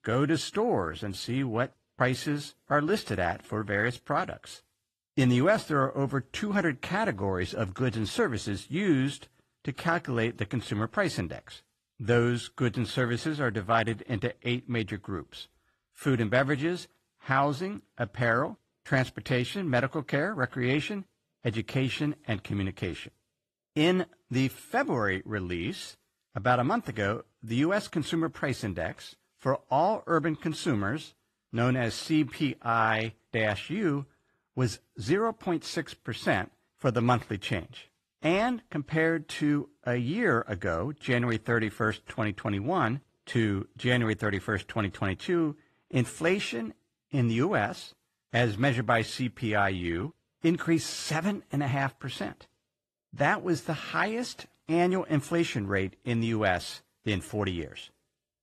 go to stores and see what prices are listed at for various products. In the U.S., there are over 200 categories of goods and services used to calculate the consumer price index. Those goods and services are divided into eight major groups food and beverages, housing, apparel, transportation, medical care, recreation, education, and communication. In the February release, about a month ago, the US Consumer Price Index for all urban consumers, known as CPI U, was 0.6% for the monthly change. And compared to a year ago, January 31st, 2021, to January 31st, 2022, inflation in the US, as measured by CPI U, increased 7.5%. That was the highest annual inflation rate in the US in 40 years.